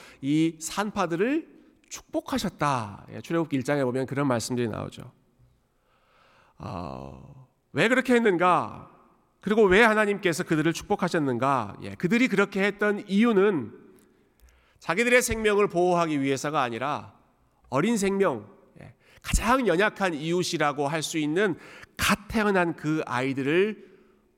이 산파들을 축복하셨다. 예, 출애굽기 장에 보면 그런 말씀들이 나오죠. 어... 왜 그렇게 했는가? 그리고 왜 하나님께서 그들을 축복하셨는가? 예. 그들이 그렇게 했던 이유는 자기들의 생명을 보호하기 위해서가 아니라 어린 생명, 예. 가장 연약한 이웃이라고 할수 있는갓 태어난 그 아이들을